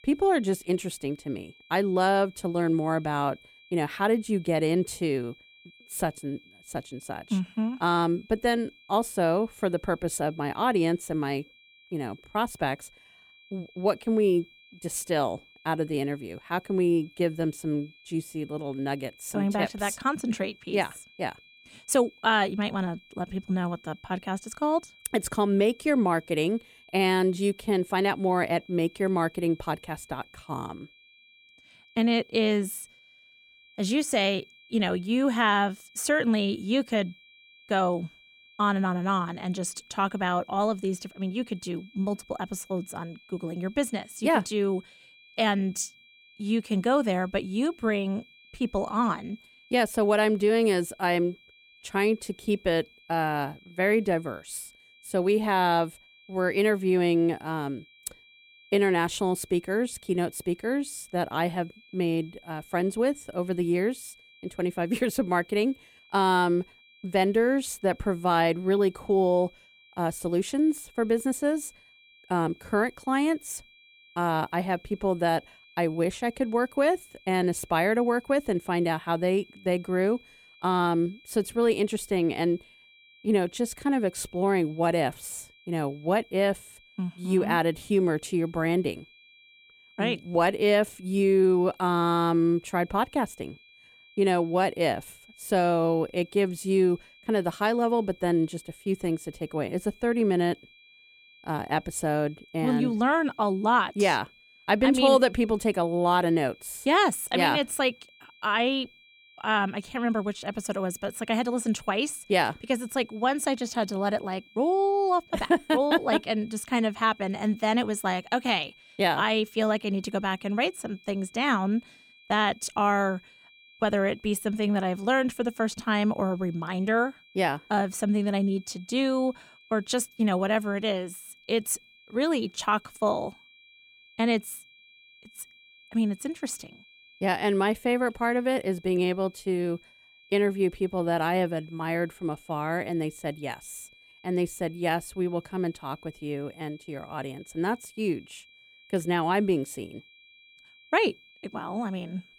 People are just interesting to me. I love to learn more about, you know, how did you get into such and such and such? Mm-hmm. Um, but then also for the purpose of my audience and my, you know, prospects, what can we distill out of the interview? How can we give them some juicy little nuggets? Going back to that concentrate piece, yeah, yeah. So uh, you might want to let people know what the podcast is called. It's called Make Your Marketing and you can find out more at makeyourmarketingpodcast.com. And it is, as you say, you know, you have, certainly you could go on and on and on and just talk about all of these different, I mean, you could do multiple episodes on Googling your business. You yeah. could do, and you can go there, but you bring people on. Yeah, so what I'm doing is I'm, trying to keep it uh, very diverse. So we have, we're interviewing um, international speakers, keynote speakers that I have made uh, friends with over the years in 25 years of marketing. Um, vendors that provide really cool uh, solutions for businesses. Um, current clients, uh, I have people that I wish I could work with and aspire to work with and find out how they, they grew um so it's really interesting and you know just kind of exploring what ifs you know what if mm-hmm. you added humor to your branding right what if you um tried podcasting you know what if so it gives you kind of the high level but then just a few things to take away it's a 30 minute uh episode and well, you learn a lot yeah i've been I told mean, that people take a lot of notes yes i yeah. mean it's like i um i can't remember which episode it was but it's like i had to listen twice yeah because it's like once i just had to let it like roll off my back roll like and just kind of happen and then it was like okay yeah i feel like i need to go back and write some things down that are whether it be something that i've learned for the first time or a reminder yeah of something that i need to do or just you know whatever it is it's really chock full and it's it's i mean it's interesting yeah. And my favorite part of it is being able to interview people that I have admired from afar. And they said, yes. And they said, yes, we will come and talk with you and to your audience. And that's huge because now I'm being seen. Right. Well, I mean,